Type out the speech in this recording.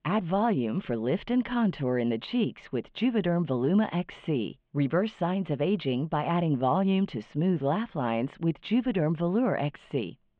Add volume for lift and contour in the cheeks with Juvederm Voluma XC. Reverse signs of aging by adding volume to smooth laugh lines with Juvederm Volure XC.